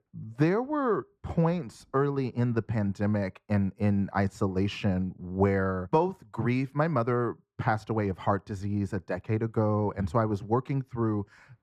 there were points early in the pandemic and in isolation where both grief, my mother passed away of heart disease a decade ago. And so I was working through